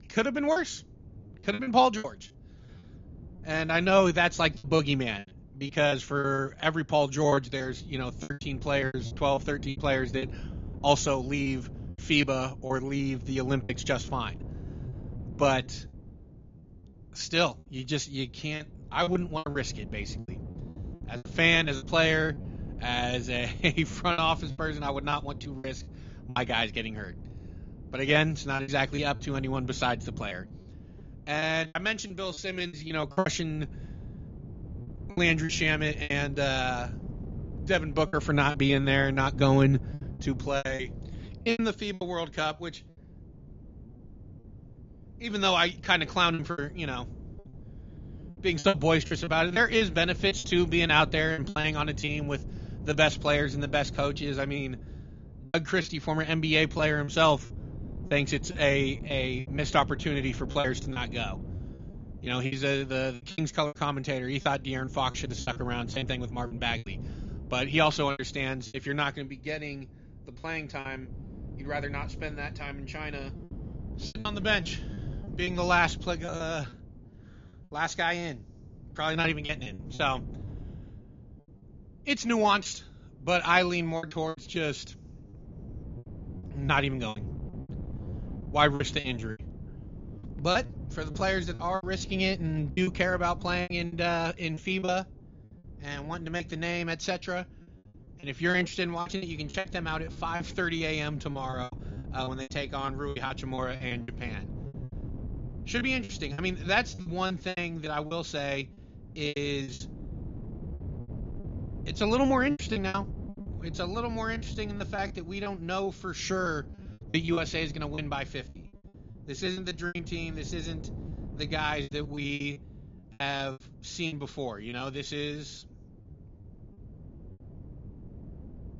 could have been worse, it could have been Paul George, and I know that's like the boogeyman. Because for every Paul George, there's, you know, 13 players, 12, 13 players that also leave FIBA or leave the Olympics just fine. But still, you just, you can't, I wouldn't want to risk it, basically. As a fan, as a player, as a front office person, I would not want to risk my guys getting hurt. But again, it's not exactly up to anyone besides the player. And I mentioned Bill Simmons, you know, crushing. Landry Shamit and uh, Devin Booker for not being there and not going to play in the FIBA World Cup, which even though I kind of clown him for, you know, being so boisterous about it, there is benefits to being out there and playing on a team with the best players and the best coaches. I mean, Doug Christie, former NBA player himself, thinks it's a, a missed opportunity for players to not go. You know he's a, the the king's color commentator. He thought De'Aaron Fox should have stuck around. Same thing with Marvin Bagley. But he also understands if you're not going to be getting the playing time, you'd rather not spend that time in China sitting on the bench, being the last plug, uh, last guy in, probably not even getting in. So it's nuanced, but I lean more towards just not even going. Why risk the injury? But. For the players that are risking it and do care about playing in uh, in FIBA and wanting to make the name, etc., and if you're interested in watching it, you can check them out at 5:30 a.m. tomorrow uh, when they take on Rui Hachimura and Japan. Should be interesting. I mean, that's the one thing that I will say is it's a little more interesting now. It's a little more interesting in the fact that we don't know for sure that USA is going to win by 50. This isn't the dream team. This isn't the guys that we have seen before. You know, this is